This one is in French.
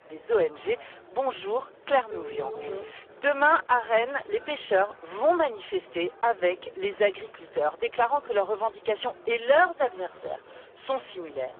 des ONG. Bonjour Claire Nouvian. Bonjour. Demain à Rennes, les pêcheurs vont manifester avec les agriculteurs, déclarant que leurs revendications et leurs adversaires sont